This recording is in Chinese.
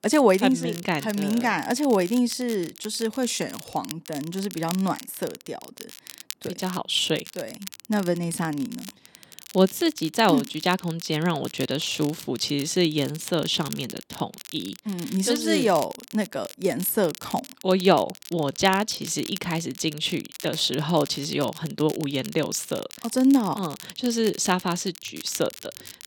而且我一定是很敏感，很敏感的而且我一定是就是会选黄灯，就是比较暖色调的，比较好睡。对，那维内萨你呢？我自己在我居家空间让我觉得舒服，嗯、其实是颜色上面的统一。嗯，你是不是有那个颜色控？就是、我有。我家其实一开始进去的时候，其实有很多五颜六色哦，真的、哦。嗯，就是沙发是橘色的